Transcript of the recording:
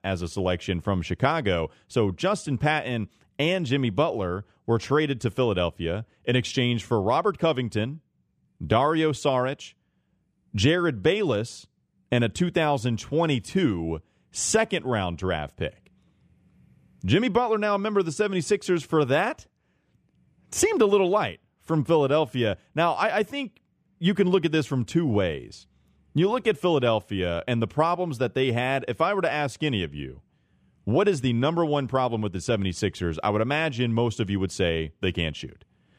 as a selection from Chicago. So Justin Patton. And Jimmy Butler were traded to Philadelphia in exchange for Robert Covington, Dario Saric, Jared Bayless, and a 2022 second round draft pick. Jimmy Butler, now a member of the 76ers, for that? Seemed a little light from Philadelphia. Now, I, I think you can look at this from two ways. You look at Philadelphia and the problems that they had. If I were to ask any of you, what is the number one problem with the 76ers? I would imagine most of you would say they can't shoot.